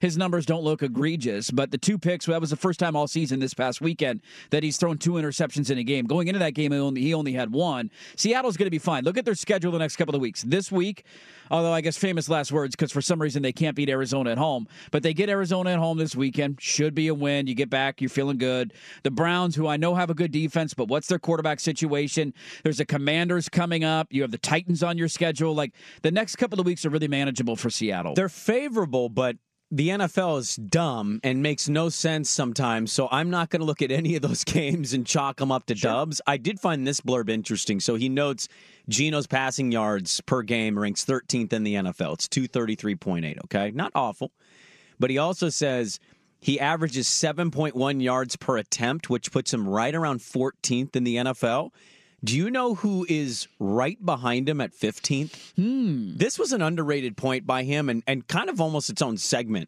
his numbers don't look egregious. But the two picks—that well, was the first time all season this past weekend that he's thrown two interceptions in a game. Going into that game, he only, he only had one. Seattle's going to be fine. Look at their schedule the next couple of weeks this week although i guess famous last words because for some reason they can't beat arizona at home but they get arizona at home this weekend should be a win you get back you're feeling good the browns who i know have a good defense but what's their quarterback situation there's a the commanders coming up you have the titans on your schedule like the next couple of weeks are really manageable for seattle they're favorable but the nfl is dumb and makes no sense sometimes so i'm not gonna look at any of those games and chalk them up to sure. dubs i did find this blurb interesting so he notes Gino's passing yards per game ranks 13th in the NFL. It's 233.8. Okay. Not awful. But he also says he averages 7.1 yards per attempt, which puts him right around 14th in the NFL. Do you know who is right behind him at 15th? Hmm. This was an underrated point by him and, and kind of almost its own